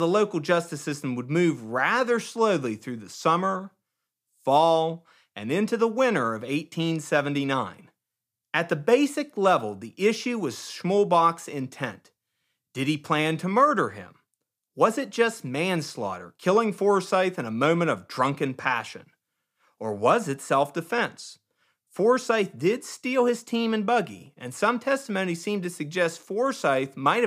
the local justice system would move rather slowly through the summer ball, and into the winter of 1879. At the basic level, the issue was Schmulbach's intent. Did he plan to murder him? Was it just manslaughter, killing Forsythe in a moment of drunken passion, or was it self-defense? Forsythe did steal his team and buggy, and some testimony seemed to suggest Forsythe might